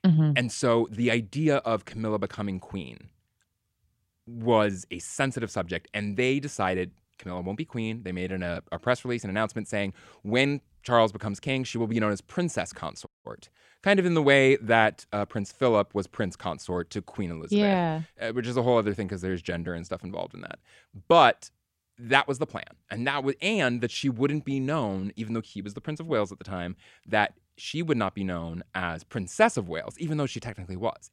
Mm-hmm. And so the idea of Camilla becoming queen was a sensitive subject. And they decided Camilla won't be queen. They made an, a, a press release, an announcement saying when Charles becomes king, she will be known as Princess Consort, kind of in the way that uh, Prince Philip was Prince Consort to Queen Elizabeth, yeah. which is a whole other thing because there's gender and stuff involved in that. But that was the plan and that was and that she wouldn't be known even though he was the prince of wales at the time that she would not be known as princess of wales even though she technically was